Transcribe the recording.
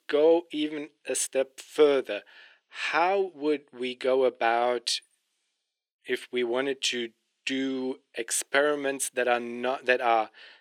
go even a step further. How would we go about? If we wanted to do experiments that are, not, that are